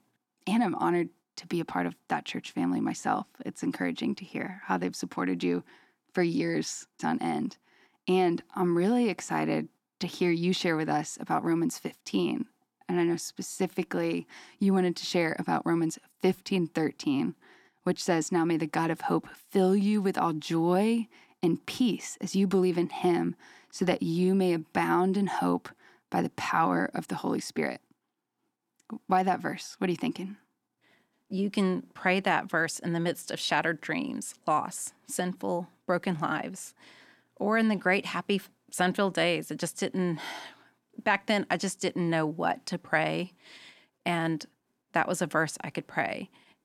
and I'm honored to be a part of that church family myself. It's encouraging to hear how they've supported you for years on end. And I'm really excited to hear you share with us about Romans 15. And I know specifically you wanted to share about Romans 15:13, which says, "Now may the God of hope fill you with all joy in peace as you believe in Him, so that you may abound in hope by the power of the Holy Spirit. Why that verse? What are you thinking? You can pray that verse in the midst of shattered dreams, loss, sinful, broken lives, or in the great, happy, sun days. It just didn't, back then, I just didn't know what to pray. And that was a verse I could pray.